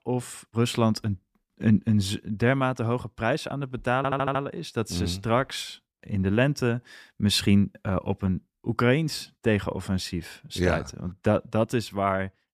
of Rusland een een, een dermate hoge prijs aan het betalen is. Dat ze mm. straks in de lente misschien uh, op een Oekraïns tegenoffensief sluiten. Ja. Want da- dat is waar